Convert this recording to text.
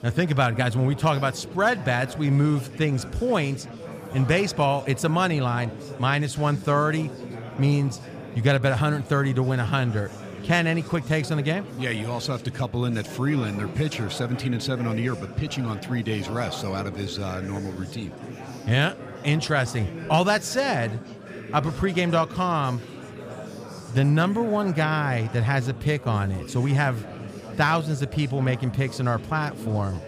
Now, think about it, guys. When we talk about spread bets, we move things points. In baseball, it's a money line. Minus 130 means you got to bet 130 to win 100. Ken, any quick takes on the game? Yeah, you also have to couple in that Freeland, their pitcher, 17 and 7 on the year, but pitching on three days' rest. So out of his uh, normal routine. Yeah, interesting. All that said, up at pregame.com, the number one guy that has a pick on it. So we have thousands of people making picks on our platform.